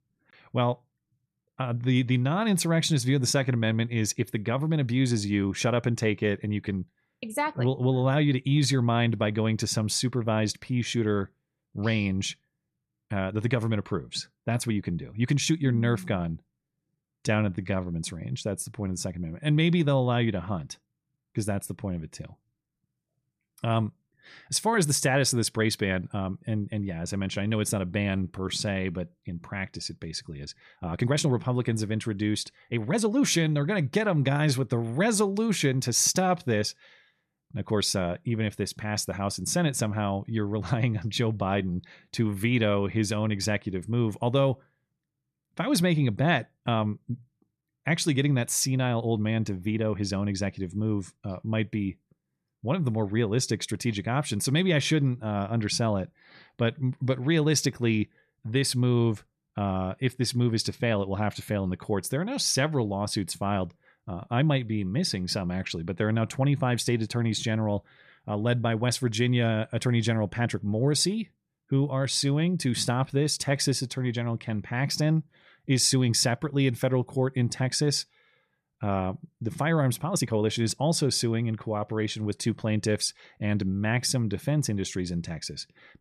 Well. Uh, the the non insurrectionist view of the Second Amendment is if the government abuses you, shut up and take it, and you can. Exactly. will we'll allow you to ease your mind by going to some supervised pea shooter range uh, that the government approves. That's what you can do. You can shoot your Nerf gun down at the government's range. That's the point of the Second Amendment. And maybe they'll allow you to hunt because that's the point of it, too. Um, as far as the status of this brace ban, um, and, and yeah, as I mentioned, I know it's not a ban per se, but in practice, it basically is. Uh, congressional Republicans have introduced a resolution. They're going to get them, guys, with the resolution to stop this. And of course, uh, even if this passed the House and Senate somehow, you're relying on Joe Biden to veto his own executive move. Although, if I was making a bet, um, actually getting that senile old man to veto his own executive move uh, might be one of the more realistic strategic options. So maybe I shouldn't uh, undersell it. but but realistically, this move uh, if this move is to fail, it will have to fail in the courts. There are now several lawsuits filed. Uh, I might be missing some actually, but there are now 25 state attorneys general uh, led by West Virginia Attorney General Patrick Morrissey who are suing to stop this. Texas Attorney General Ken Paxton is suing separately in federal court in Texas. Uh, the Firearms Policy Coalition is also suing in cooperation with two plaintiffs and Maxim Defense Industries in Texas.